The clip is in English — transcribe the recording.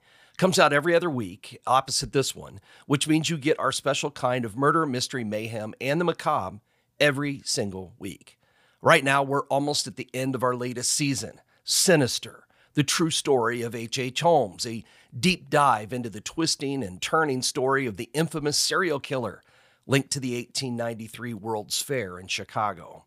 Comes out every other week, opposite this one, which means you get our special kind of murder, mystery, mayhem, and the macabre every single week. Right now, we're almost at the end of our latest season, Sinister. The True Story of H.H. Holmes, a deep dive into the twisting and turning story of the infamous serial killer, linked to the 1893 World's Fair in Chicago.